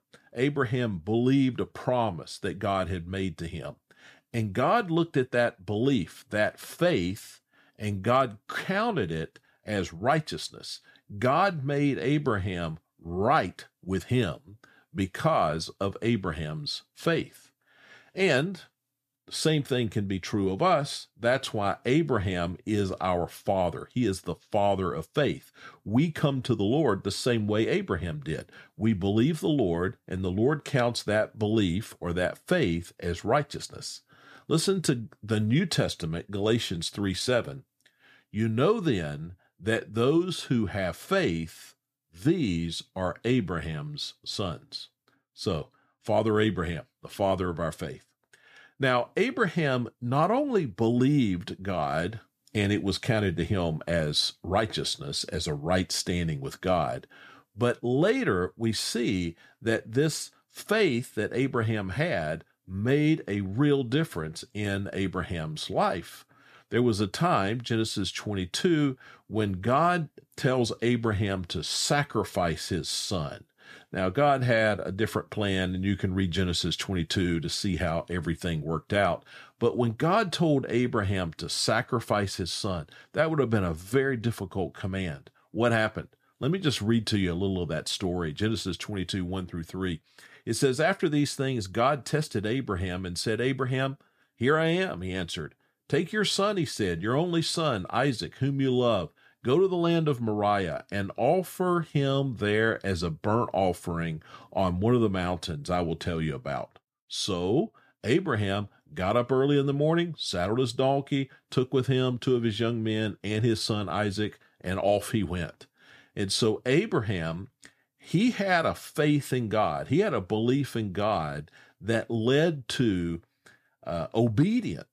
Abraham believed a promise that God had made to him. And God looked at that belief, that faith, and God counted it as righteousness. God made Abraham right with him because of Abraham's faith. And same thing can be true of us. That's why Abraham is our father. He is the father of faith. We come to the Lord the same way Abraham did. We believe the Lord, and the Lord counts that belief or that faith as righteousness. Listen to the New Testament, Galatians 3 7. You know then that those who have faith, these are Abraham's sons. So, Father Abraham, the father of our faith. Now, Abraham not only believed God, and it was counted to him as righteousness, as a right standing with God, but later we see that this faith that Abraham had made a real difference in Abraham's life. There was a time, Genesis 22, when God tells Abraham to sacrifice his son. Now, God had a different plan, and you can read Genesis 22 to see how everything worked out. But when God told Abraham to sacrifice his son, that would have been a very difficult command. What happened? Let me just read to you a little of that story Genesis 22, 1 through 3. It says, After these things, God tested Abraham and said, Abraham, here I am. He answered, Take your son, he said, your only son, Isaac, whom you love. Go to the land of Moriah and offer him there as a burnt offering on one of the mountains I will tell you about. So Abraham got up early in the morning, saddled his donkey, took with him two of his young men and his son Isaac, and off he went. And so Abraham, he had a faith in God. He had a belief in God that led to uh,